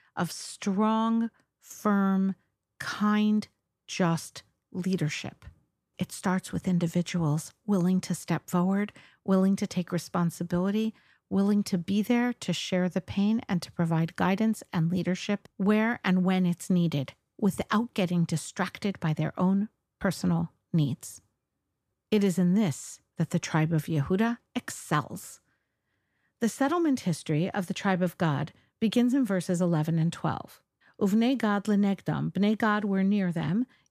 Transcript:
of strong, firm, kind, just leadership. It starts with individuals willing to step forward, willing to take responsibility, willing to be there to share the pain and to provide guidance and leadership where and when it's needed without getting distracted by their own personal needs. It is in this that the tribe of Yehuda excels. The settlement history of the tribe of God begins in verses 11 and 12. Uvnei Gad leneqdm, bnei Gad were near them,